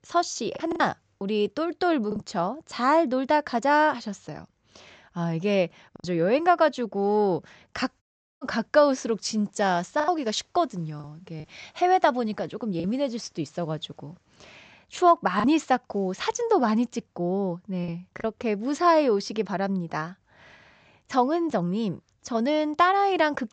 서씨 하나, 우리 똘똘 뭉쳐 잘 놀다 가자 하셨어요. 아, 이게, 맞아. 여행가가지고, 가까우면 가까울수록 진짜 싸우기가 쉽거든요. 이게 해외다 보니까 조금 예민해질 수도 있어가지고. 추억 많이 쌓고, 사진도 많이 찍고, 네. 그렇게 무사히 오시기 바랍니다. 정은정님, 저는 딸아이랑